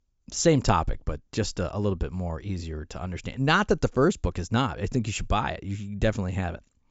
same topic but just a, a little bit more easier to understand. Not that the first book is not I think you should buy it. you, you definitely have it.